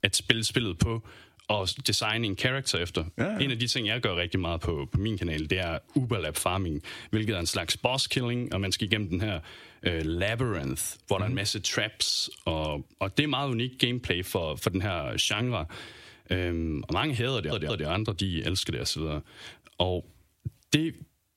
at spille spillet på, og designing karakter efter. Yeah, yeah. En af de ting, jeg gør rigtig meget på på min kanal, det er Uberlab Farming, hvilket er en slags boss killing, og man skal igennem den her uh, labyrinth, hvor der er mm-hmm. en masse traps, og, og det er meget unik gameplay for, for den her genre. Um, og mange hedder det, og andre de elsker det osv. Og, der. og det,